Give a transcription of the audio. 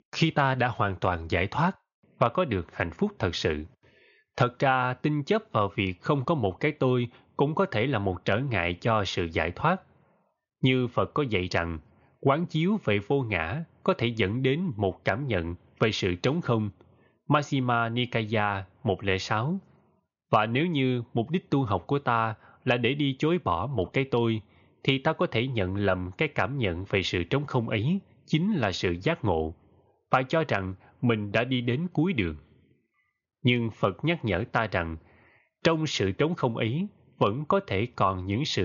khi ta đã hoàn toàn giải thoát và có được hạnh phúc thật sự thật ra tin chấp vào việc không có một cái tôi cũng có thể là một trở ngại cho sự giải thoát như Phật có dạy rằng, quán chiếu về vô ngã có thể dẫn đến một cảm nhận về sự trống không, Masima Nikaya 106. Và nếu như mục đích tu học của ta là để đi chối bỏ một cái tôi, thì ta có thể nhận lầm cái cảm nhận về sự trống không ấy chính là sự giác ngộ, và cho rằng mình đã đi đến cuối đường. Nhưng Phật nhắc nhở ta rằng, trong sự trống không ấy vẫn có thể còn những